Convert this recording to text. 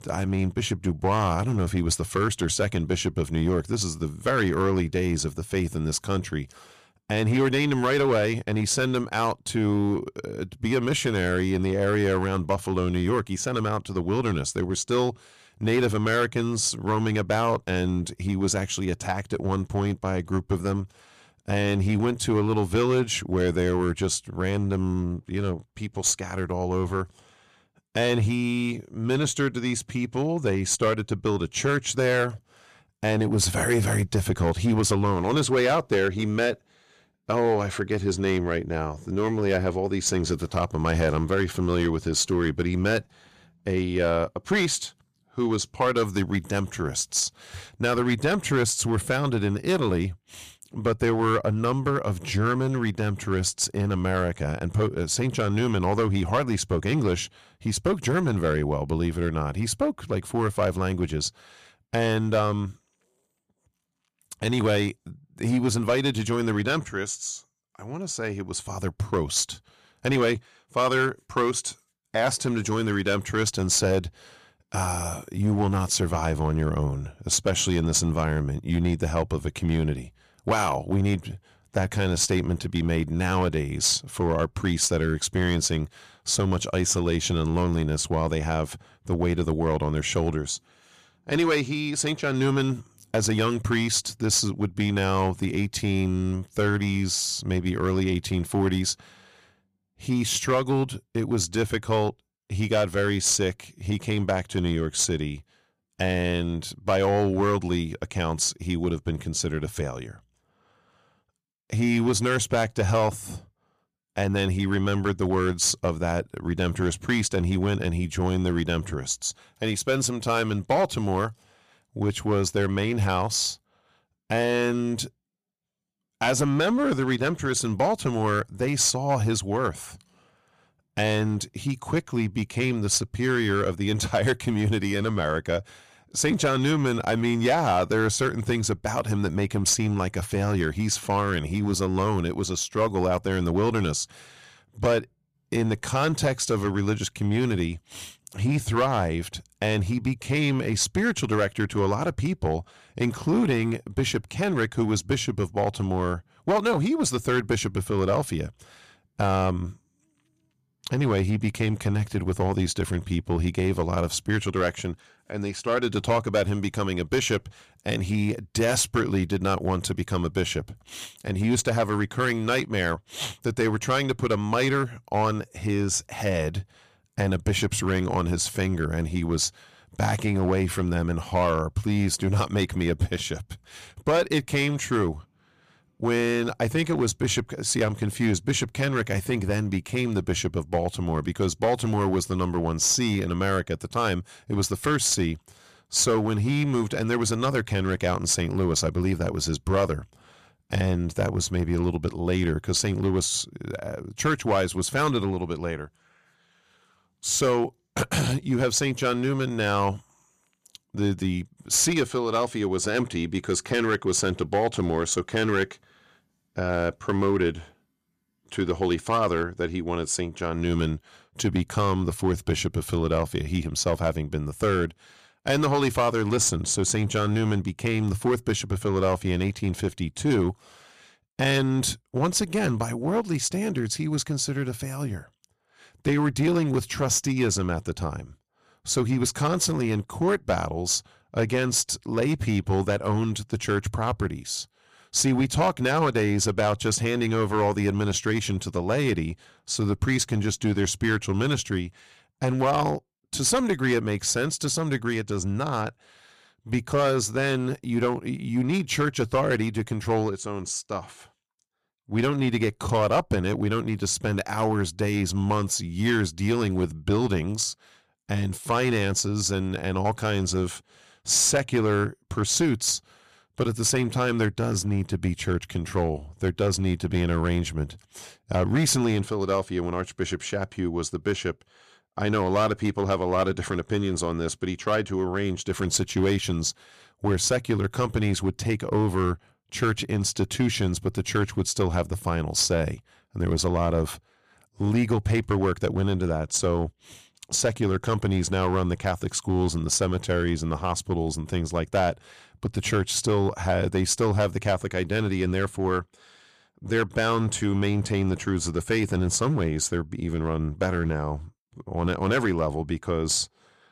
I mean, Bishop Dubois, I don't know if he was the first or second bishop of New York. This is the very early days of the faith in this country and he ordained him right away and he sent him out to, uh, to be a missionary in the area around buffalo new york he sent him out to the wilderness there were still native americans roaming about and he was actually attacked at one point by a group of them and he went to a little village where there were just random you know people scattered all over and he ministered to these people they started to build a church there and it was very very difficult he was alone on his way out there he met Oh, I forget his name right now. Normally, I have all these things at the top of my head. I'm very familiar with his story, but he met a, uh, a priest who was part of the Redemptorists. Now, the Redemptorists were founded in Italy, but there were a number of German Redemptorists in America. And po- St. John Newman, although he hardly spoke English, he spoke German very well, believe it or not. He spoke like four or five languages. And um, anyway, he was invited to join the redemptorists i want to say it was father prost anyway father prost asked him to join the redemptorist and said uh, you will not survive on your own especially in this environment you need the help of a community wow we need that kind of statement to be made nowadays for our priests that are experiencing so much isolation and loneliness while they have the weight of the world on their shoulders anyway he st john newman as a young priest, this would be now the 1830s, maybe early 1840s. He struggled. It was difficult. He got very sick. He came back to New York City. And by all worldly accounts, he would have been considered a failure. He was nursed back to health. And then he remembered the words of that Redemptorist priest. And he went and he joined the Redemptorists. And he spent some time in Baltimore. Which was their main house. And as a member of the Redemptorists in Baltimore, they saw his worth. And he quickly became the superior of the entire community in America. St. John Newman, I mean, yeah, there are certain things about him that make him seem like a failure. He's foreign, he was alone, it was a struggle out there in the wilderness. But in the context of a religious community, he thrived and he became a spiritual director to a lot of people, including Bishop Kenrick, who was Bishop of Baltimore. Well, no, he was the third Bishop of Philadelphia. Um, Anyway, he became connected with all these different people. He gave a lot of spiritual direction, and they started to talk about him becoming a bishop, and he desperately did not want to become a bishop. And he used to have a recurring nightmare that they were trying to put a mitre on his head and a bishop's ring on his finger, and he was backing away from them in horror, "Please do not make me a bishop." But it came true. When I think it was Bishop, see, I'm confused. Bishop Kenrick, I think, then became the Bishop of Baltimore because Baltimore was the number one see in America at the time. It was the first see. So when he moved, and there was another Kenrick out in St. Louis. I believe that was his brother. And that was maybe a little bit later because St. Louis, church wise, was founded a little bit later. So you have St. John Newman now. The, the See of Philadelphia was empty because Kenrick was sent to Baltimore. So, Kenrick uh, promoted to the Holy Father that he wanted St. John Newman to become the fourth bishop of Philadelphia, he himself having been the third. And the Holy Father listened. So, St. John Newman became the fourth bishop of Philadelphia in 1852. And once again, by worldly standards, he was considered a failure. They were dealing with trusteeism at the time. So he was constantly in court battles against lay people that owned the church properties. See, we talk nowadays about just handing over all the administration to the laity, so the priest can just do their spiritual ministry. And while to some degree it makes sense, to some degree it does not, because then you don't you need church authority to control its own stuff. We don't need to get caught up in it. We don't need to spend hours, days, months, years dealing with buildings. And finances and and all kinds of secular pursuits, but at the same time, there does need to be church control. There does need to be an arrangement. Uh, recently in Philadelphia, when Archbishop shapu was the bishop, I know a lot of people have a lot of different opinions on this, but he tried to arrange different situations where secular companies would take over church institutions, but the church would still have the final say. And there was a lot of legal paperwork that went into that. So secular companies now run the catholic schools and the cemeteries and the hospitals and things like that but the church still had they still have the catholic identity and therefore they're bound to maintain the truths of the faith and in some ways they're even run better now on on every level because